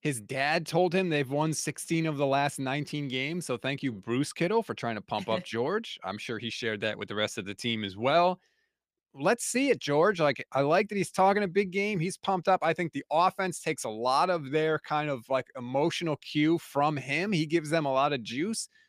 His dad told him they've won 16 of the last 19 games. So thank you, Bruce Kittle, for trying to pump up George. I'm sure he shared that with the rest of the team as well. Let's see it, George. Like, I like that he's talking a big game. He's pumped up. I think the offense takes a lot of their kind of like emotional cue from him. He gives them a lot of juice.